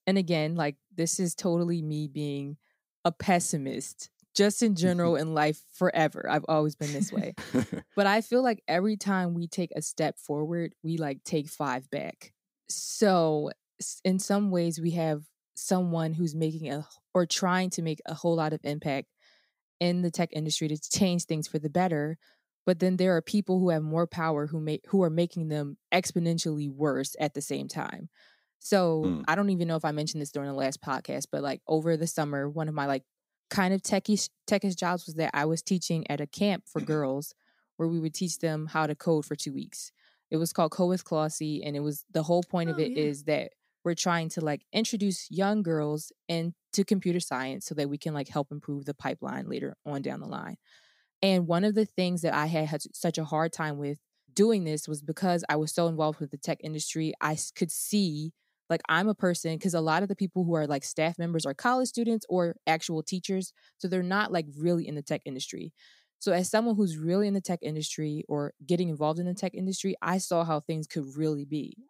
and again, like this is totally me being a pessimist just in general in life forever. I've always been this way. But I feel like every time we take a step forward, we like take five back. So in some ways, we have someone who's making a or trying to make a whole lot of impact in the tech industry to change things for the better. But then there are people who have more power who make who are making them exponentially worse at the same time. So mm. I don't even know if I mentioned this during the last podcast, but like over the summer, one of my like kind of techy techish jobs was that I was teaching at a camp for girls where we would teach them how to code for two weeks. It was called Co with Clossy and it was the whole point oh, of it yeah. is that We're trying to like introduce young girls into computer science so that we can like help improve the pipeline later on down the line. And one of the things that I had had such a hard time with doing this was because I was so involved with the tech industry. I could see like I'm a person, because a lot of the people who are like staff members are college students or actual teachers. So they're not like really in the tech industry. So as someone who's really in the tech industry or getting involved in the tech industry, I saw how things could really be.